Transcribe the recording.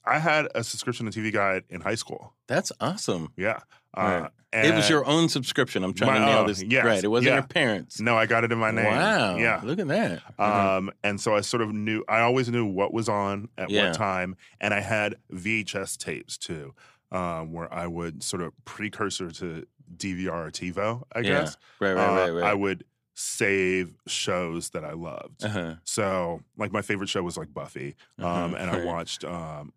I had a subscription to TV guide in high school. That's awesome. Yeah, uh, right. and it was your own subscription. I'm trying own, to nail this. Yes, right. It wasn't yeah. your parents. No, I got it in my name. Wow. Yeah, look at that. Um, mm-hmm. And so I sort of knew. I always knew what was on at one yeah. time, and I had VHS tapes too, um, where I would sort of precursor to DVR or TiVo, I guess. Yeah. Right, right, uh, right, right. I would save shows that i loved. Uh-huh. So, like my favorite show was like Buffy, uh-huh. um and i watched um